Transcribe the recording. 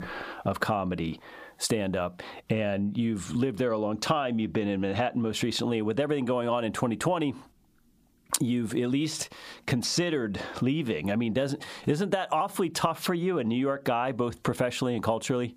of comedy, stand up, and you've lived there a long time, you've been in Manhattan most recently with everything going on in 2020, you've at least considered leaving. I mean, doesn't isn't that awfully tough for you a New York guy both professionally and culturally?